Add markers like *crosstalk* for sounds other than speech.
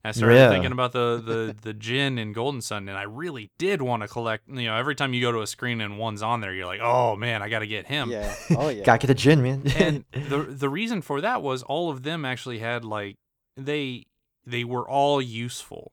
i started yeah. thinking about the the *laughs* the gin in golden sun and i really did want to collect you know every time you go to a screen and one's on there you're like oh man i got to get him yeah oh yeah *laughs* got to get the gin, man *laughs* and the the reason for that was all of them actually had like they they were all useful